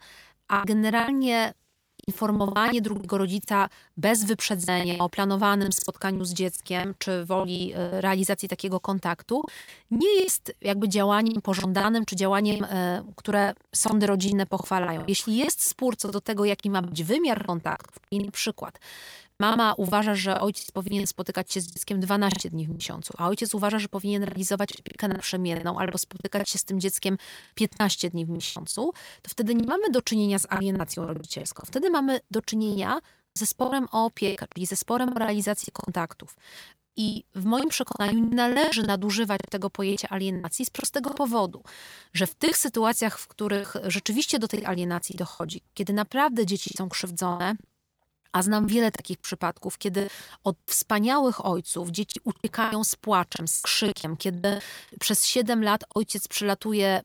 a generalnie Informowanie drugiego rodzica bez wyprzedzenia o planowanym spotkaniu z dzieckiem, czy woli realizacji takiego kontaktu, nie jest jakby działaniem pożądanym, czy działaniem, które sądy rodzinne pochwalają. Jeśli jest spór co do tego, jaki ma być wymiar kontaktów, czyli na przykład mama uważa, że ojciec powinien spotykać się z dzieckiem 12 dni w miesiącu, a ojciec uważa, że powinien realizować opiekę naprzemienną albo spotykać się z tym dzieckiem 15 dni w miesiącu, to wtedy nie mamy do czynienia z alienacją rodzicielską. Wtedy Mamy do czynienia ze sporem o opiekę, czyli ze sporem o realizację kontaktów. I w moim przekonaniu nie należy nadużywać tego pojęcia alienacji z prostego powodu, że w tych sytuacjach, w których rzeczywiście do tej alienacji dochodzi, kiedy naprawdę dzieci są krzywdzone. A znam wiele takich przypadków, kiedy od wspaniałych ojców dzieci uciekają z płaczem, z krzykiem, kiedy przez 7 lat ojciec przylatuje